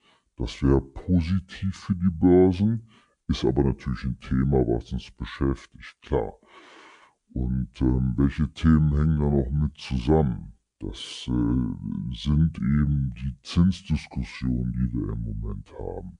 Das wäre positiv für die Börsen, ist aber natürlich ein Thema, was uns beschäftigt, klar. Und ähm, welche Themen hängen da noch mit zusammen? Das äh, sind eben die Zinsdiskussionen, die wir im Moment haben.